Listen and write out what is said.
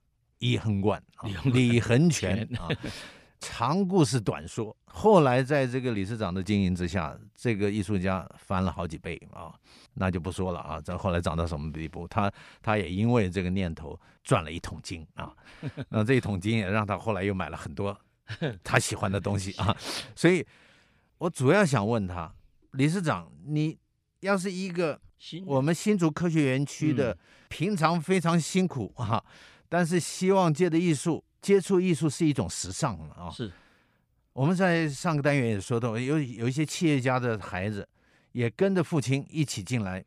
李亨冠、李恒全啊。长故事短说，后来在这个理事长的经营之下，这个艺术家翻了好几倍啊，那就不说了啊。这后来涨到什么地步？他他也因为这个念头赚了一桶金啊，那这一桶金也让他后来又买了很多他喜欢的东西啊。所以，我主要想问他，理事长，你要是一个我们新竹科学园区的平常非常辛苦啊，但是希望借的艺术。接触艺术是一种时尚了啊、哦！是我们在上个单元也说到，有有一些企业家的孩子也跟着父亲一起进来